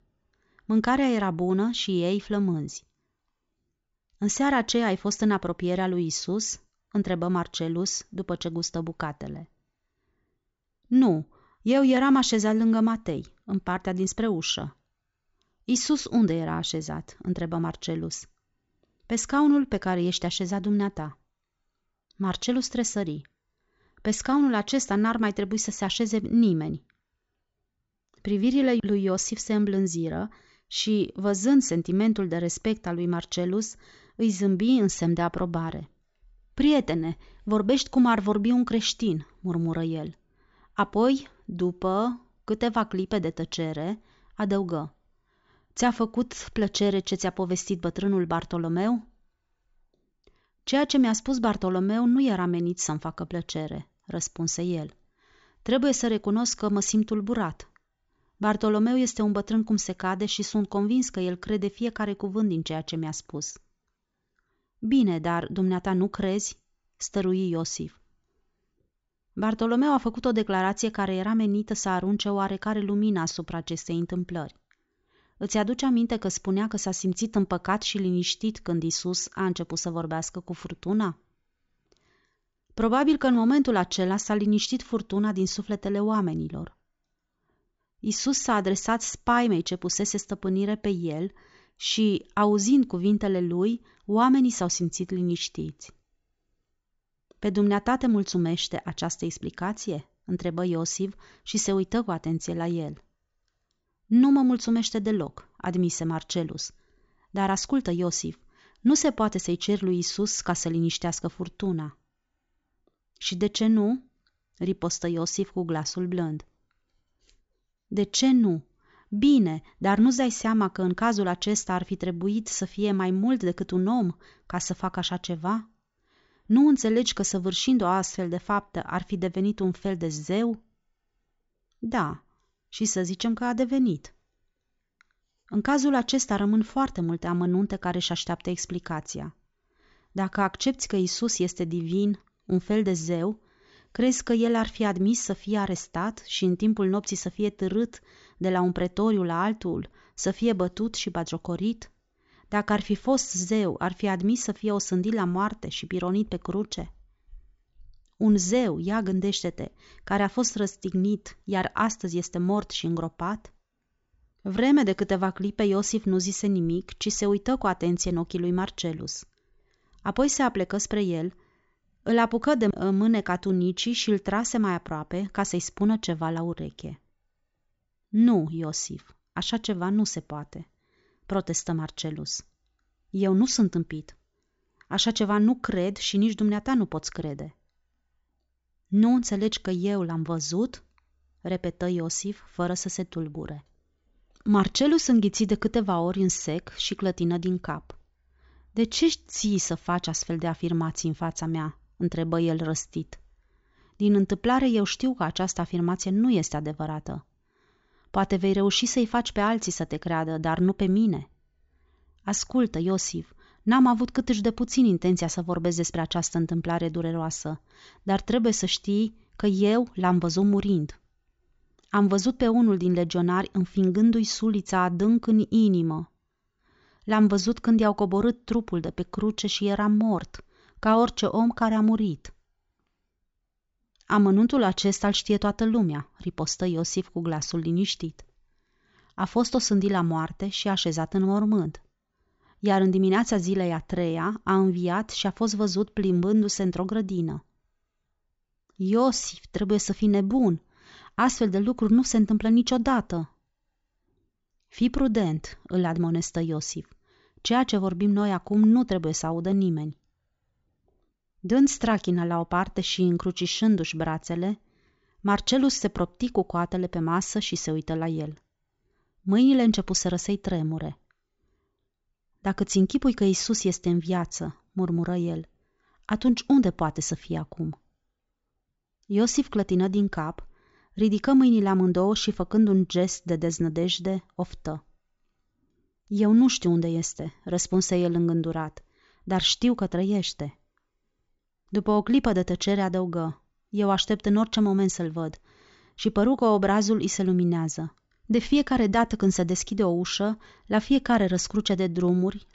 Mâncarea era bună și ei flămânzi. În seara aceea ai fost în apropierea lui Isus? întrebă Marcelus după ce gustă bucatele. Nu, eu eram așezat lângă Matei, în partea dinspre ușă. Isus unde era așezat? întrebă Marcelus. Pe scaunul pe care ești așezat dumneata. Marcelus tresări. Pe scaunul acesta n-ar mai trebui să se așeze nimeni. Privirile lui Iosif se îmblânziră și, văzând sentimentul de respect al lui Marcelus, îi zâmbi în semn de aprobare. Prietene, vorbești cum ar vorbi un creștin, murmură el. Apoi, după câteva clipe de tăcere, adăugă. Ți-a făcut plăcere ce ți-a povestit bătrânul Bartolomeu? Ceea ce mi-a spus Bartolomeu nu era menit să-mi facă plăcere, răspunse el. Trebuie să recunosc că mă simt tulburat. Bartolomeu este un bătrân cum se cade și sunt convins că el crede fiecare cuvânt din ceea ce mi-a spus. Bine, dar dumneata nu crezi? Stărui Iosif. Bartolomeu a făcut o declarație care era menită să arunce oarecare lumină asupra acestei întâmplări. Îți aduce aminte că spunea că s-a simțit împăcat și liniștit când Isus a început să vorbească cu furtuna? Probabil că în momentul acela s-a liniștit furtuna din sufletele oamenilor. Isus s-a adresat spaimei ce pusese stăpânire pe el și, auzind cuvintele lui, oamenii s-au simțit liniștiți. Pe dumneata te mulțumește această explicație? întrebă Iosif și se uită cu atenție la el. Nu mă mulțumește deloc, admise Marcelus. Dar ascultă, Iosif, nu se poate să-i cer lui Isus ca să liniștească furtuna. Și de ce nu? ripostă Iosif cu glasul blând. De ce nu? Bine, dar nu-ți dai seama că în cazul acesta ar fi trebuit să fie mai mult decât un om ca să facă așa ceva? Nu înțelegi că săvârșind o astfel de faptă ar fi devenit un fel de zeu? Da, și să zicem că a devenit. În cazul acesta rămân foarte multe amănunte care și așteaptă explicația. Dacă accepti că Isus este divin, un fel de zeu, crezi că el ar fi admis să fie arestat și în timpul nopții să fie târât de la un pretoriu la altul, să fie bătut și bajocorit? Dacă ar fi fost zeu, ar fi admis să fie osândit la moarte și pironit pe cruce? Un zeu, ia gândește-te, care a fost răstignit, iar astăzi este mort și îngropat? Vreme de câteva clipe, Iosif nu zise nimic, ci se uită cu atenție în ochii lui Marcelus. Apoi se aplecă spre el, îl apucă de mâne ca tunicii și îl trase mai aproape ca să-i spună ceva la ureche. Nu, Iosif, așa ceva nu se poate," protestă Marcelus. Eu nu sunt împit. Așa ceva nu cred și nici dumneata nu poți crede. Nu înțelegi că eu l-am văzut? Repetă Iosif fără să se tulbure. Marcelus înghițit de câteva ori în sec și clătină din cap. De ce ții să faci astfel de afirmații în fața mea? Întrebă el răstit. Din întâmplare eu știu că această afirmație nu este adevărată, Poate vei reuși să-i faci pe alții să te creadă, dar nu pe mine. Ascultă, Iosif, n-am avut cât își de puțin intenția să vorbesc despre această întâmplare dureroasă, dar trebuie să știi că eu l-am văzut murind. Am văzut pe unul din legionari înfingându-i sulița adânc în inimă. L-am văzut când i-au coborât trupul de pe cruce și era mort, ca orice om care a murit. Amănuntul acesta îl știe toată lumea, ripostă Iosif cu glasul liniștit. A fost o sândi la moarte și a așezat în mormânt. Iar în dimineața zilei a treia a înviat și a fost văzut plimbându-se într-o grădină. Iosif, trebuie să fii nebun! Astfel de lucruri nu se întâmplă niciodată! Fii prudent, îl admonestă Iosif. Ceea ce vorbim noi acum nu trebuie să audă nimeni. Dând strachină la o parte și încrucișându-și brațele, Marcelus se propti cu coatele pe masă și se uită la el. Mâinile începuseră să-i tremure. Dacă ți închipui că Isus este în viață, murmură el, atunci unde poate să fie acum? Iosif clătină din cap, ridică mâinile amândouă și făcând un gest de deznădejde, oftă. Eu nu știu unde este, răspunse el îngândurat, dar știu că trăiește. După o clipă de tăcere adăugă. Eu aștept în orice moment să-l văd. Și păru că obrazul îi se luminează. De fiecare dată când se deschide o ușă, la fiecare răscruce de drumuri,